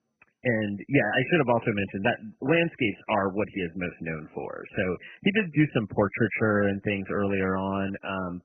and yeah i should have also mentioned that landscapes are what he is most known for so he did do some portraiture and things earlier on um